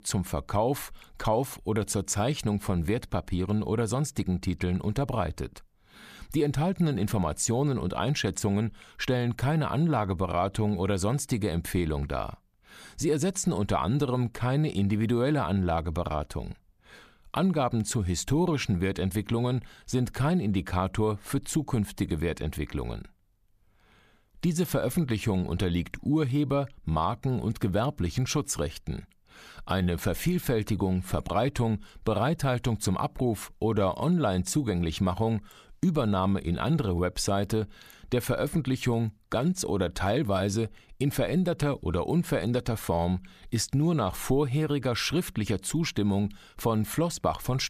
zum Verkauf, Kauf oder zur Zeichnung von Wertpapieren oder sonstigen Titeln unterbreitet. Die enthaltenen Informationen und Einschätzungen stellen keine Anlageberatung oder sonstige Empfehlung dar. Sie ersetzen unter anderem keine individuelle Anlageberatung. Angaben zu historischen Wertentwicklungen sind kein Indikator für zukünftige Wertentwicklungen. Diese Veröffentlichung unterliegt Urheber, Marken und gewerblichen Schutzrechten. Eine Vervielfältigung, Verbreitung, Bereithaltung zum Abruf oder Online zugänglichmachung Übernahme in andere Webseite der Veröffentlichung ganz oder teilweise in veränderter oder unveränderter Form ist nur nach vorheriger schriftlicher Zustimmung von Flossbach von